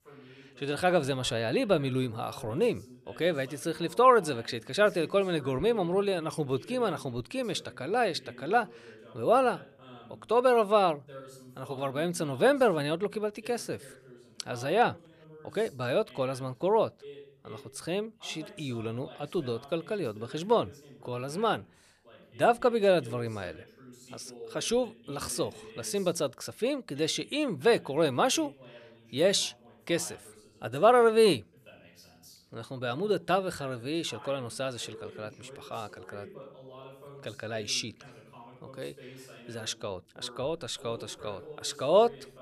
שדרך אגב, זה מה שהיה לי במילואים האחרונים, אוקיי? והייתי צריך לפתור את זה, וכשהתקשרתי לכל מיני גורמים, אמרו לי, אנחנו בודקים, אנחנו בודקים, יש תקלה, יש תקלה. ווואלה, אוקטובר עבר, אנחנו כבר באמצע נובמבר ואני עוד לא קיבלתי כסף. אז היה. אוקיי? בעיות כל הזמן קורות. אנחנו צריכים שיהיו לנו עתודות כלכליות בחשבון. כל הזמן דווקא בגלל הדברים האלה. אז חשוב לחסוך, לשים בצד כספים, כדי שאם וקורה משהו, יש כסף. הדבר הרביעי, אנחנו בעמוד התווך הרביעי של כל הנושא הזה של כלכלת משפחה, כלכלת... כלכלה אישית, אוקיי? זה השקעות. השקעות, השקעות, השקעות. השקעות,